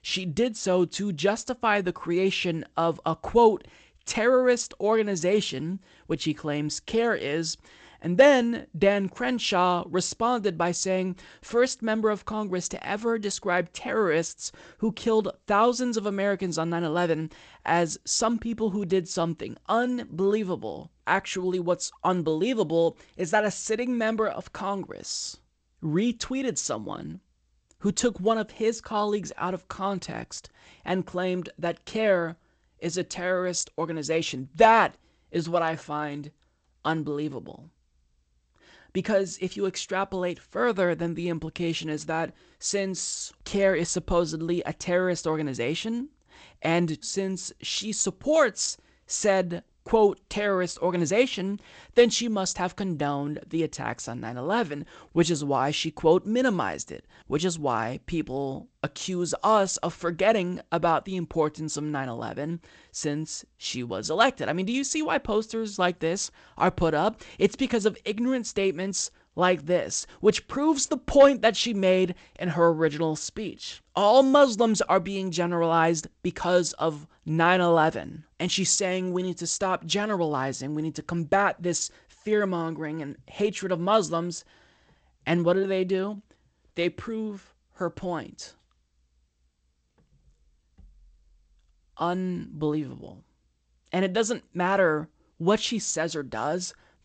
she did so to justify the creation of a quote terrorist organization which he claims care is and then Dan Crenshaw responded by saying, first member of Congress to ever describe terrorists who killed thousands of Americans on 9 11 as some people who did something. Unbelievable. Actually, what's unbelievable is that a sitting member of Congress retweeted someone who took one of his colleagues out of context and claimed that CARE is a terrorist organization. That is what I find unbelievable. Because if you extrapolate further, then the implication is that since CARE is supposedly a terrorist organization, and since she supports said. Quote, terrorist organization, then she must have condoned the attacks on 9 11, which is why she, quote, minimized it, which is why people accuse us of forgetting about the importance of 9 11 since she was elected. I mean, do you see why posters like this are put up? It's because of ignorant statements. Like this, which proves the point that she made in her original speech. All Muslims are being generalized because of 9 11. And she's saying we need to stop generalizing. We need to combat this fear mongering and hatred of Muslims. And what do they do? They prove her point. Unbelievable. And it doesn't matter what she says or does.